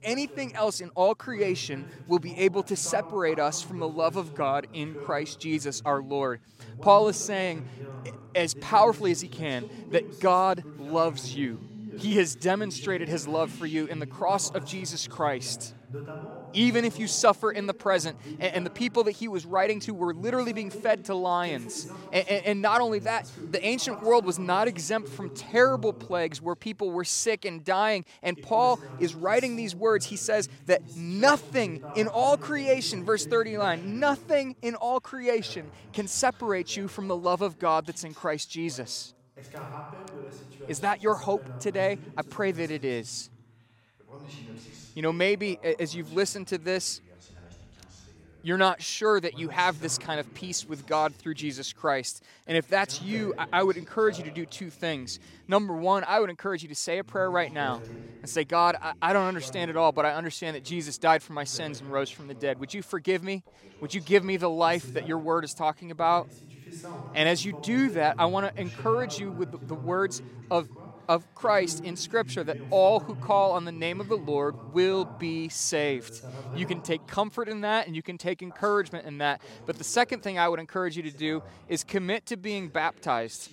anything else in all creation will be able to separate us from the love of God in Christ Jesus our Lord. Paul is saying as powerfully as he can that God loves you, He has demonstrated His love for you in the cross of Jesus Christ. Even if you suffer in the present. And the people that he was writing to were literally being fed to lions. And not only that, the ancient world was not exempt from terrible plagues where people were sick and dying. And Paul is writing these words. He says that nothing in all creation, verse 39, nothing in all creation can separate you from the love of God that's in Christ Jesus. Is that your hope today? I pray that it is. You know, maybe as you've listened to this, you're not sure that you have this kind of peace with God through Jesus Christ. And if that's you, I would encourage you to do two things. Number one, I would encourage you to say a prayer right now and say, God, I don't understand it all, but I understand that Jesus died for my sins and rose from the dead. Would you forgive me? Would you give me the life that your word is talking about? And as you do that, I want to encourage you with the words of of Christ in Scripture, that all who call on the name of the Lord will be saved. You can take comfort in that and you can take encouragement in that. But the second thing I would encourage you to do is commit to being baptized.